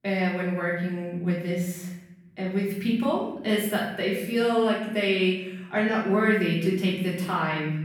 when working with this with people, is that they feel like they are not worthy to take the time